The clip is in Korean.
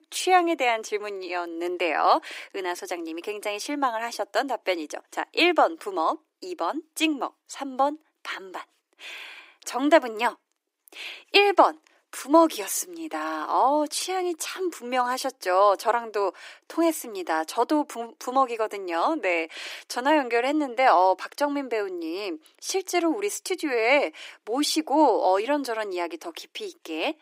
취향에 대한 질문이었는데요. 은하 소장님이 굉장히 실망을 하셨던 답변이죠. 자, 1번 부먹, 2번 찍먹, 3번 반반. 정답은요. 1번. 부먹이었습니다. 어 취향이 참 분명하셨죠. 저랑도 통했습니다. 저도 부 부먹이거든요. 네. 전화 연결했는데 어 박정민 배우님 실제로 우리 스튜디오에 모시고 어 이런저런 이야기 더 깊이 있게